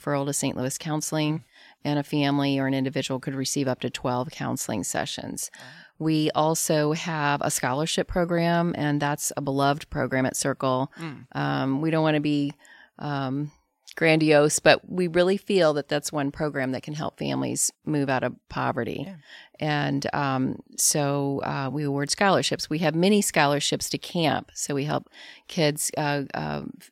to St. Louis counseling and a family or an individual could receive up to twelve counseling sessions. We also have a scholarship program, and that's a beloved program at Circle. Mm. Um, we don't want to be um, grandiose, but we really feel that that's one program that can help families move out of poverty. Yeah. And um, so uh, we award scholarships. We have many scholarships to camp, so we help kids, uh, uh,